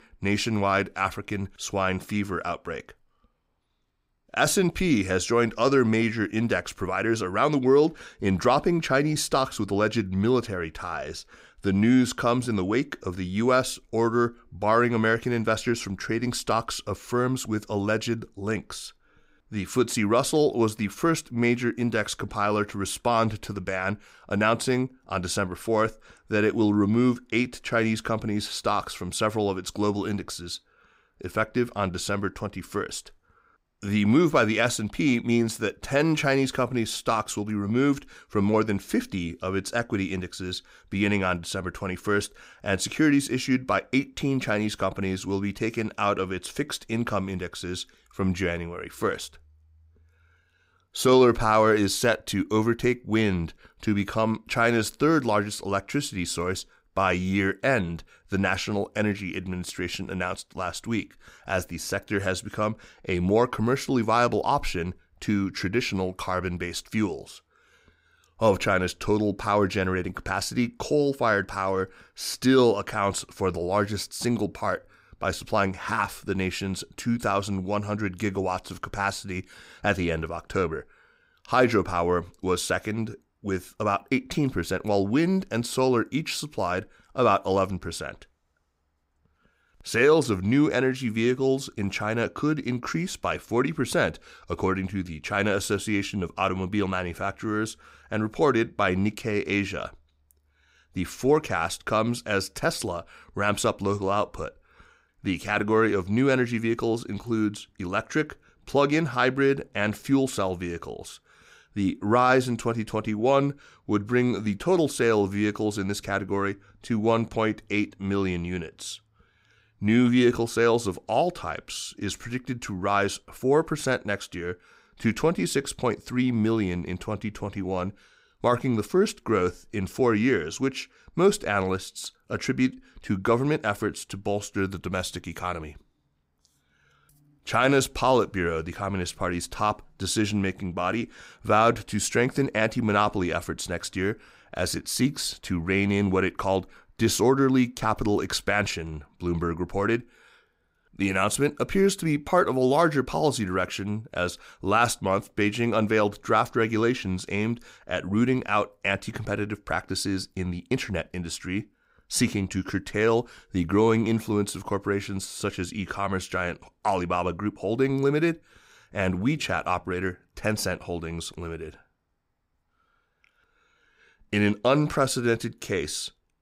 nationwide African swine fever outbreak. S&P has joined other major index providers around the world in dropping Chinese stocks with alleged military ties. The news comes in the wake of the US order barring American investors from trading stocks of firms with alleged links. The FTSE Russell was the first major index compiler to respond to the ban, announcing on December 4th that it will remove eight Chinese companies' stocks from several of its global indexes, effective on December 21st. The move by the S&P means that 10 Chinese companies stocks will be removed from more than 50 of its equity indexes beginning on December 21st and securities issued by 18 Chinese companies will be taken out of its fixed income indexes from January 1st. Solar power is set to overtake wind to become China's third largest electricity source. By year end, the National Energy Administration announced last week, as the sector has become a more commercially viable option to traditional carbon based fuels. Of China's total power generating capacity, coal fired power still accounts for the largest single part by supplying half the nation's 2,100 gigawatts of capacity at the end of October. Hydropower was second. With about 18%, while wind and solar each supplied about 11%. Sales of new energy vehicles in China could increase by 40%, according to the China Association of Automobile Manufacturers and reported by Nikkei Asia. The forecast comes as Tesla ramps up local output. The category of new energy vehicles includes electric, plug in hybrid, and fuel cell vehicles. The rise in 2021 would bring the total sale of vehicles in this category to 1.8 million units. New vehicle sales of all types is predicted to rise 4% next year to 26.3 million in 2021, marking the first growth in four years, which most analysts attribute to government efforts to bolster the domestic economy. China's Politburo, the Communist Party's top decision making body, vowed to strengthen anti monopoly efforts next year as it seeks to rein in what it called disorderly capital expansion, Bloomberg reported. The announcement appears to be part of a larger policy direction, as last month, Beijing unveiled draft regulations aimed at rooting out anti competitive practices in the internet industry. Seeking to curtail the growing influence of corporations such as e-commerce giant Alibaba Group Holding Limited and WeChat operator Tencent Holdings Limited. In an unprecedented case,